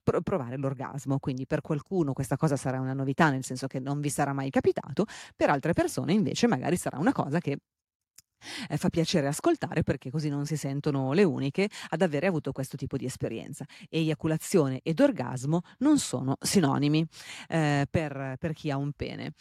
provare l'orgasmo quindi per qualcuno questa cosa sarà una novità nel senso che non vi sarà mai capitato per altre persone invece magari sarà una cosa che eh, fa piacere ascoltare perché così non si sentono le uniche ad avere avuto questo tipo di esperienza. Eiaculazione ed orgasmo non sono sinonimi eh, per, per chi ha un pene.